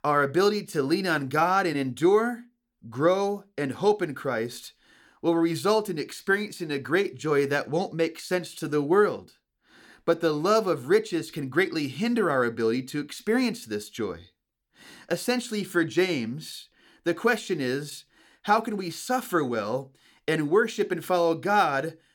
our ability to lean on God and endure, grow, and hope in Christ will result in experiencing a great joy that won't make sense to the world. But the love of riches can greatly hinder our ability to experience this joy. Essentially, for James, the question is how can we suffer well and worship and follow God